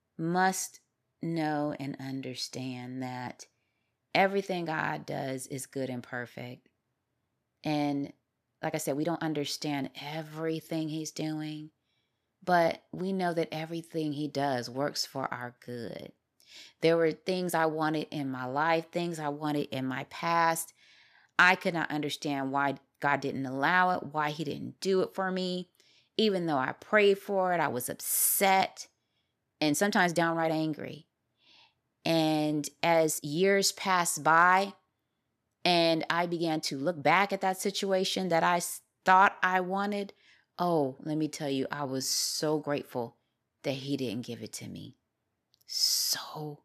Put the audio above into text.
must know and understand that everything God does is good and perfect. And like I said, we don't understand everything He's doing. But we know that everything he does works for our good. There were things I wanted in my life, things I wanted in my past. I could not understand why God didn't allow it, why he didn't do it for me. Even though I prayed for it, I was upset and sometimes downright angry. And as years passed by and I began to look back at that situation that I thought I wanted, Oh, let me tell you, I was so grateful that he didn't give it to me. So